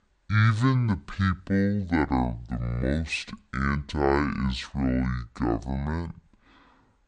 Even the people that are the most anti Israeli government